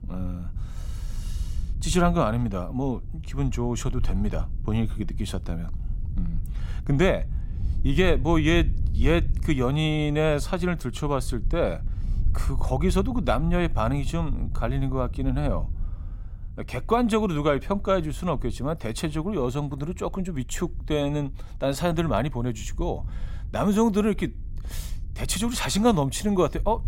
찌질한 건 아닙니다. 뭐 기분 좋으셔도 됩니다. 본인이 그렇게 느끼셨다면. 음 근데 이게 뭐옛옛그 연인의 사진을 들춰봤을 때그 거기서도 그 남녀의 반응이 좀 갈리는 것 같기는 해요. 객관적으로 누가 평가해 줄 수는 없겠지만, 대체적으로 여성분들은 조금 좀 위축되는 다른 사연들을 많이 보내주시고, 남성들은 이렇게 대체적으로 자신감 넘치는 것 같아요. 어?